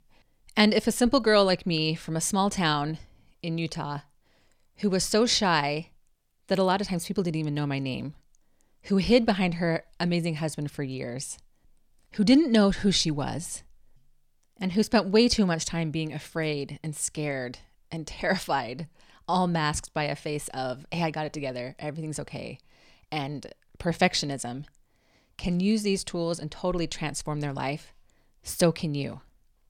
And if a simple girl like me from a small town in Utah, who was so shy that a lot of times people didn't even know my name, who hid behind her amazing husband for years, who didn't know who she was, and who spent way too much time being afraid and scared and terrified, all masked by a face of, hey, I got it together, everything's okay, and perfectionism. Can use these tools and totally transform their life, so can you.